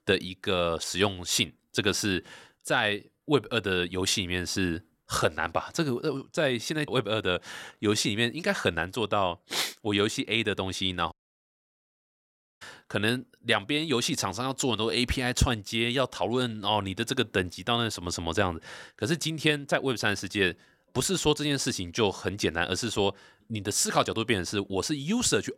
的一个实用性，这个是，在 Web 二的游戏里面是很难吧？这个在现在 Web 二的游戏里面应该很难做到。我游戏 A 的东西，然可能两边游戏厂商要做很多 API 串接，要讨论哦，你的这个等级到那什么什么这样子。可是今天在 Web 三世界，不是说这件事情就很简单，而是说你的思考角度变成是，我是 user 去